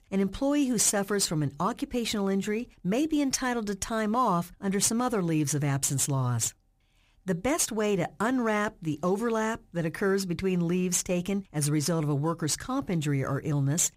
an employee who suffers from an occupational injury may be entitled to time off under some other leaves of absence laws. The best way to unwrap the overlap that occurs between leaves taken as a result of a worker's comp injury or illness